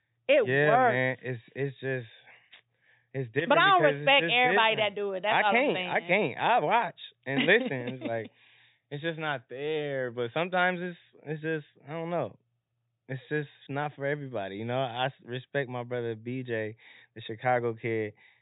It yeah, works. Man. It's it's just it's different. But I don't respect everybody different. that do it. That's I all can't. I'm saying. I can't. I watch and listen. it's like it's just not there. But sometimes it's it's just I don't know. It's just not for everybody, you know. I respect my brother BJ, the Chicago kid.